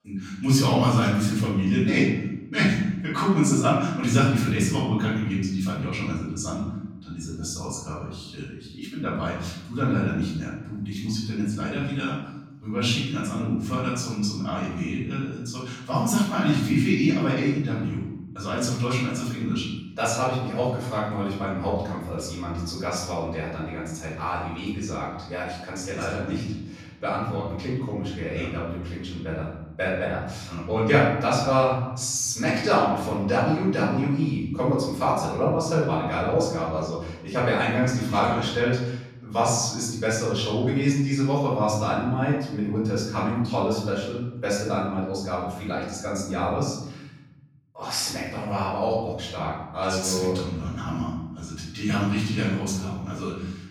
muss ja auch mal sein, ein bisschen Familie. Nee. Nee, wir gucken uns das an. Und die Sachen, die für nächste Woche bekannt gegeben sind, die fand ich auch schon ganz interessant. Und dann die Silvesterausgabe, ich, ich, ich bin dabei. Du dann leider nicht mehr. Du, dich muss ich dann jetzt leider wieder. Rüberschicken ans andere Ufer da zum, zum AEW-Zeug. Äh, Warum sagt man eigentlich WWE, aber AEW? Also eins auf Deutsch und eins auf Englisch. Das habe ich mich auch gefragt, neulich bei einem Hauptkampf, als jemand zu Gast war und der hat dann die ganze Zeit AEW gesagt. Ja, ich kann es dir Jetzt leider nicht, nicht beantworten. Klingt komisch, gell? Ja. AEW klingt schon better. Better. Ja. Und ja, das better. war Smackdown von WWE. Kommen wir zum Fazit, oder, Marcel? War eine geile Ausgabe. Also, ich habe ja eingangs die Frage gestellt, was ist die bessere Show gewesen diese Woche? War es Dynamite mit Winter is Coming, tolles Special, beste Dynamite-Ausgabe vielleicht des ganzen Jahres. Oh, Smackdown war aber auch bockstark. Also also Smackdown war ein Hammer. Also die, die haben richtig einen rausgehauen. Also,